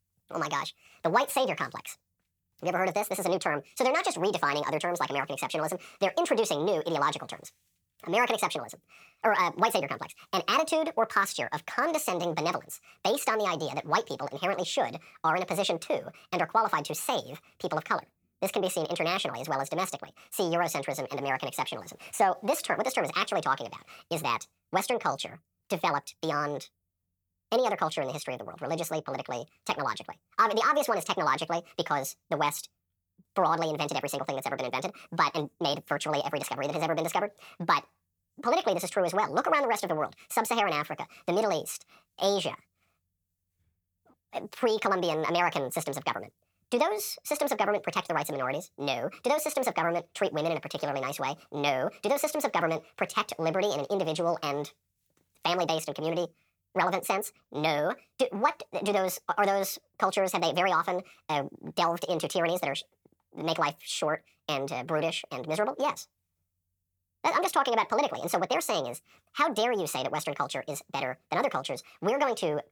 oh my gosh, the white savior complex. Have you ever heard of this? This is a new term. So they're not just redefining other terms like American exceptionalism, they're introducing new ideological terms. American exceptionalism, or uh, white savior complex, an attitude or posture of condescending benevolence based on the idea that white people inherently should, are in a position to, and are qualified to save people of color. This can be seen internationally as well as domestically. See Eurocentrism and American exceptionalism. So this term what this term is actually talking about is that western culture developed beyond any other culture in the history of the world religiously, politically, technologically. Ob- the obvious one is technologically because the west broadly invented every single thing that's ever been invented but and made virtually every discovery that has ever been discovered but Politically, this is true as well. Look around the rest of the world, sub Saharan Africa, the Middle East, Asia, pre Columbian American systems of government. Do those systems of government protect the rights of minorities? No. Do those systems of government treat women in a particularly nice way? No. Do those systems of government protect liberty in an individual and family based and community relevant sense? no do, what do those, are those cultures have they very often uh, delved into tyrannies that are, make life short and uh, brutish and miserable yes i'm just talking about politically and so what they're saying is how dare you say that western culture is better than other cultures we're going to